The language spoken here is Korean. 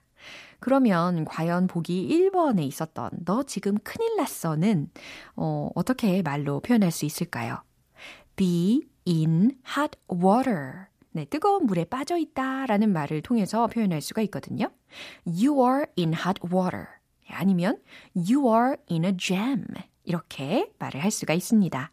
그러면 과연 보기 1번에 있었던 너 지금 큰일 났어는, 어, 어떻게 말로 표현할 수 있을까요? be in hot water. 네, 뜨거운 물에 빠져 있다 라는 말을 통해서 표현할 수가 있거든요. you are in hot water. 아니면 you are in a jam. 이렇게 말을 할 수가 있습니다.